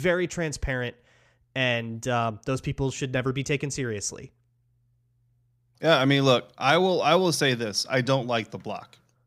very transparent and uh, those people should never be taken seriously yeah i mean look i will i will say this i don't like the block